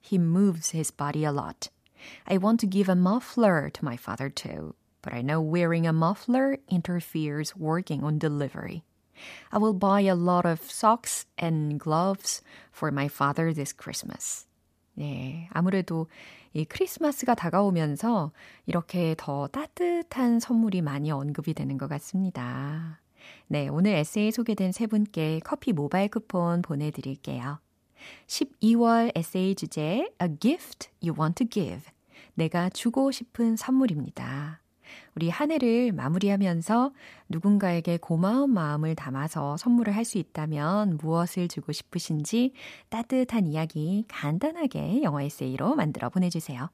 he moves his body a lot. I want to give a muffler to my father too. But I know wearing a muffler interferes working on delivery. I will buy a lot of socks and gloves for my father this Christmas. 네, 아무래도 이 크리스마스가 다가오면서 이렇게 더 따뜻한 선물이 많이 언급이 되는 것 같습니다. 네. 오늘 에세이 소개된 세 분께 커피 모바일 쿠폰 보내드릴게요. 12월 에세이 주제, A gift you want to give. 내가 주고 싶은 선물입니다. 우리 한 해를 마무리하면서 누군가에게 고마운 마음을 담아서 선물을 할수 있다면 무엇을 주고 싶으신지 따뜻한 이야기 간단하게 영어 에세이로 만들어 보내주세요.